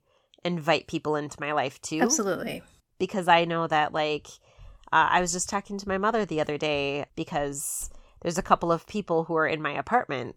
invite people into my life too absolutely because i know that like uh, I was just talking to my mother the other day because there's a couple of people who are in my